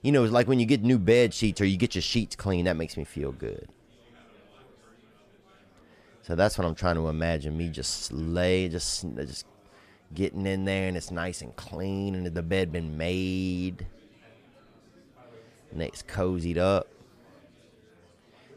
you know it's like when you get new bed sheets or you get your sheets clean that makes me feel good so that's what i'm trying to imagine me just lay, just just getting in there and it's nice and clean and the bed been made and it's cozied up